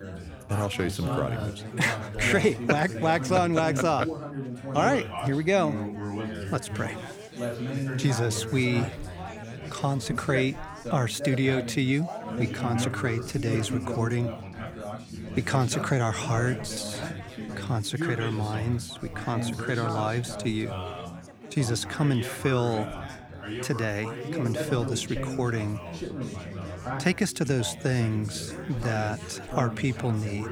and i'll show you some karate moves great wax wax on wax off all right here we go let's pray jesus we consecrate our studio to you we consecrate today's recording we consecrate our hearts consecrate our minds we consecrate our lives to you jesus come and fill today come and fill this recording Take us to those things that our people need.